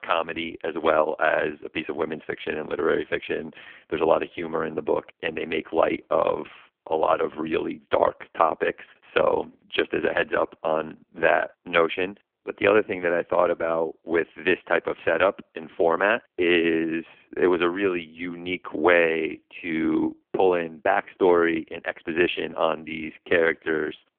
comedy as well as a piece of women's fiction and literary fiction there's a lot of humor in the book and they make light of a lot of really dark topics. So, just as a heads up on that notion. But the other thing that I thought about with this type of setup and format is it was a really unique way to pull in backstory and exposition on these characters